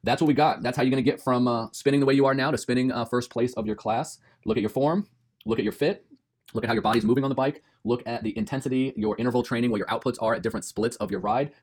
that's what we got that's how you're going to get from uh, spinning the way you are now to spinning uh, first place of your class look at your form look at your fit look at how your body is moving on the bike look at the intensity your interval training what your outputs are at different splits of your ride